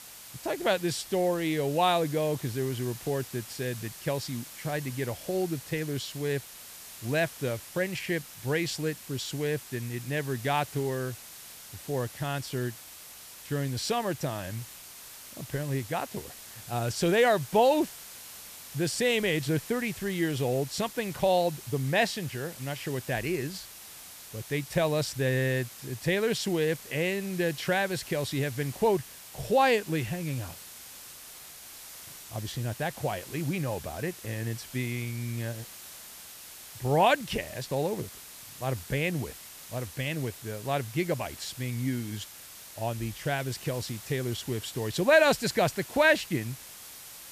We talked about this story a while ago because there was a report that said that Kelsey tried to get a hold of Taylor Swift, left a friendship bracelet for Swift, and it never got to her before a concert during the summertime apparently it got to her uh, so they are both the same age they're 33 years old something called the messenger i'm not sure what that is but they tell us that uh, taylor swift and uh, travis kelsey have been quote quietly hanging out well, obviously not that quietly we know about it and it's being uh, broadcast all over the place a lot of bandwidth a lot of bandwidth a lot of gigabytes being used on the Travis Kelsey Taylor Swift story. So let us discuss the question.